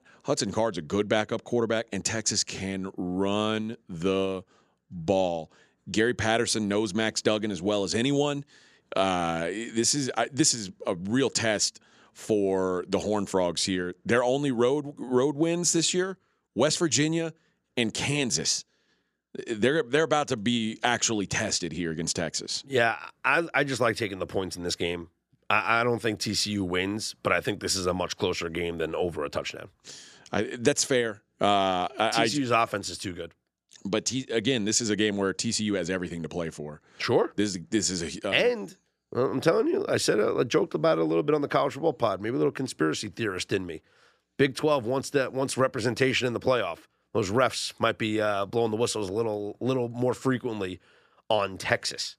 Hudson cards, a good backup quarterback and Texas can run the ball. Gary Patterson knows Max Duggan as well as anyone. Uh, this is, I, this is a real test for the horn frogs here. They're only road road wins this year. West Virginia and Kansas, they're they're about to be actually tested here against Texas. Yeah, I, I just like taking the points in this game. I, I don't think TCU wins, but I think this is a much closer game than over a touchdown. I, that's fair. Uh, TCU's I, I, offense is too good, but T, again, this is a game where TCU has everything to play for. Sure, this is, this is a, uh, and I'm telling you, I said I joked about it a little bit on the College Football Pod. Maybe a little conspiracy theorist in me. Big 12 wants, that, wants representation in the playoff. Those refs might be uh, blowing the whistles a little little more frequently on Texas.